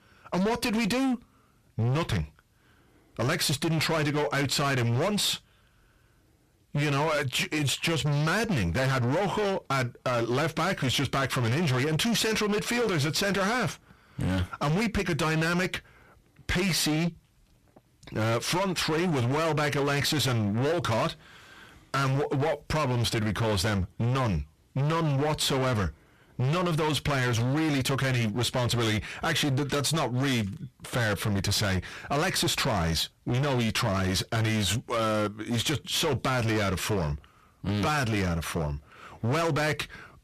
And what did we do? Nothing. Alexis didn't try to go outside him once. You know, it's just maddening. They had Rojo at uh, left back, who's just back from an injury, and two central midfielders at centre half. Yeah. And we pick a dynamic, pacey uh, front three with well back Alexis and Walcott. And w- what problems did we cause them? None. None whatsoever. None of those players really took any responsibility. Actually, th- that's not really fair for me to say. Alexis tries. We know he tries, and he's, uh, he's just so badly out of form, mm. badly out of form. Welbeck,